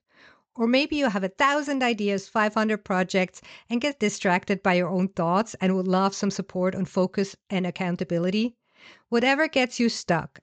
Or maybe you have a thousand ideas, 500 projects, and get distracted by your own thoughts and would love some support on focus and accountability? Whatever gets you stuck,